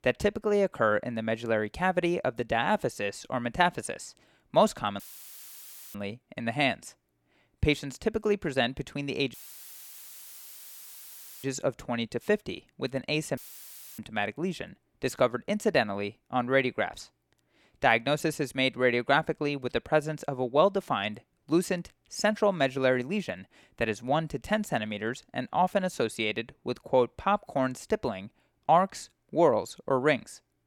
that typically occur in the medullary cavity of the diaphysis or metaphysis, most commonly in the hands. Patients typically present between the ages of 20 to 50 with an asymptomatic lesion discovered incidentally on radiographs. Diagnosis is made radiographically with the presence of a well-defined, lucent, central medullary lesion that is 1 to 10 centimeters and often associated with quote popcorn stippling, arcs, whorls, or rings.